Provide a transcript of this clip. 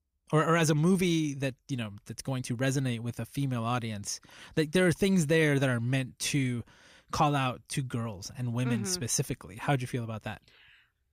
or, or as a movie that you know that's going to resonate with a female audience like there are things there that are meant to call out to girls and women mm-hmm. specifically how do you feel about that